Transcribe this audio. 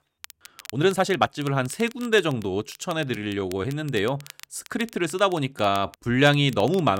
오늘은 사실 맛집을 한세 군데 정도 추천해 드리려고 했는데요. 스크립트를 쓰다 보니까 분량이 너무